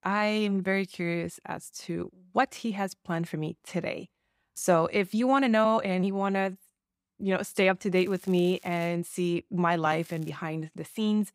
I am very curious as to what he has planned for me today. So if you wanna know and you wanna, you know stay up to date with me and see my life and behind the scenes